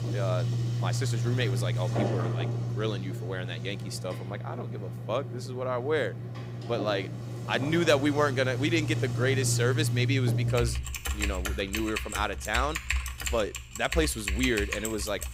uh, my sister's roommate was like, Oh, people are like grilling you for wearing that Yankee stuff. I'm like, I don't give a fuck. This is what I wear. But like, I knew that we weren't going to, we didn't get the greatest service. Maybe it was because, you know, they knew we were from out of town, but that place was weird. And it was like,